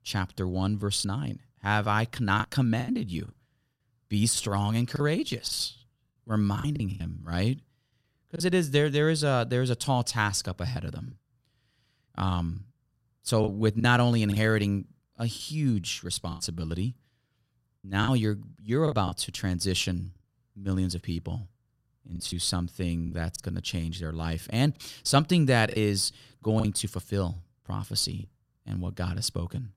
chapter one, verse nine, have I not commanded you? Be strong and courageous, reminding him right, because it is there. There is a there is a tall task up ahead of them. Um. So with not only inheriting a huge responsibility now you're you're about to transition millions of people into something that's going to change their life and something that is going to fulfill prophecy and what God has spoken